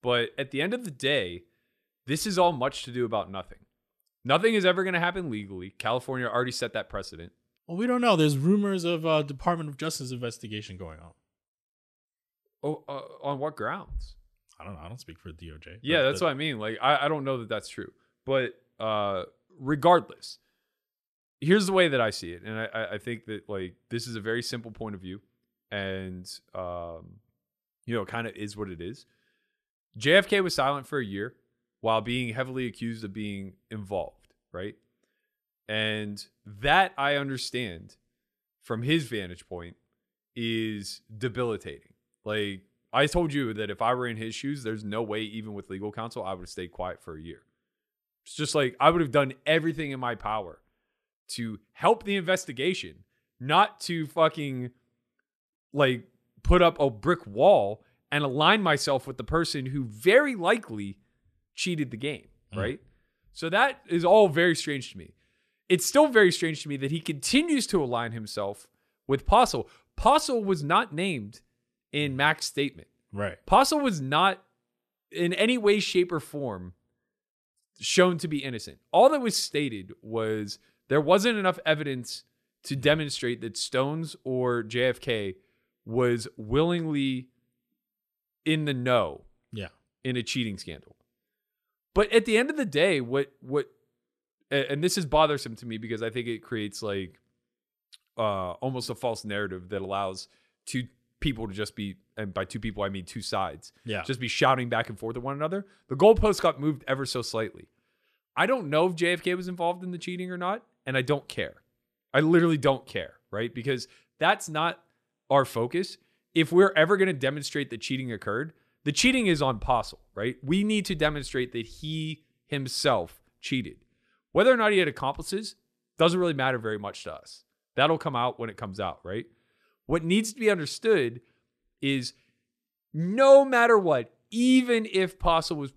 But at the end of the day, this is all much to do about nothing. Nothing is ever going to happen legally. California already set that precedent. Well, we don't know. There's rumors of a Department of Justice investigation going on. Oh, uh, on what grounds? I don't know. I don't speak for DOJ. Yeah, but that's the- what I mean. Like, I, I don't know that that's true. But, uh, Regardless, here's the way that I see it. And I, I think that like this is a very simple point of view. And um, you know, it kind of is what it is. JFK was silent for a year while being heavily accused of being involved, right? And that I understand from his vantage point is debilitating. Like I told you that if I were in his shoes, there's no way, even with legal counsel, I would have stayed quiet for a year. It's just like I would have done everything in my power to help the investigation, not to fucking like put up a brick wall and align myself with the person who very likely cheated the game, right? Mm. So that is all very strange to me. It's still very strange to me that he continues to align himself with Posse. Posse was not named in Mac's statement, right? Posse was not in any way, shape, or form. Shown to be innocent. All that was stated was there wasn't enough evidence to demonstrate that Stones or JFK was willingly in the know. Yeah, in a cheating scandal. But at the end of the day, what what? And this is bothersome to me because I think it creates like uh almost a false narrative that allows to people to just be and by two people i mean two sides yeah just be shouting back and forth at one another the goalpost got moved ever so slightly i don't know if jfk was involved in the cheating or not and i don't care i literally don't care right because that's not our focus if we're ever going to demonstrate that cheating occurred the cheating is on posse right we need to demonstrate that he himself cheated whether or not he had accomplices doesn't really matter very much to us that'll come out when it comes out right what needs to be understood is no matter what even if posse was